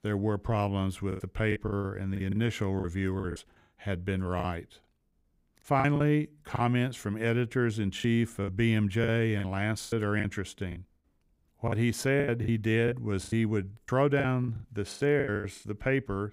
were problems with the paper and the initial reviewers had been right. Finally, comments from editors in chief of BMJ and Lancet are interesting. What he said he did was he would throw down the stairs the